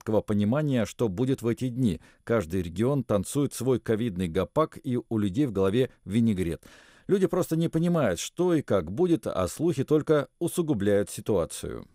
понимания, что будет в эти дни. Каждый регион танцует свой ковидный гапак, и у людей в голове винегрет. Люди просто не понимают, что и как будет, а слухи только усугубляют ситуацию.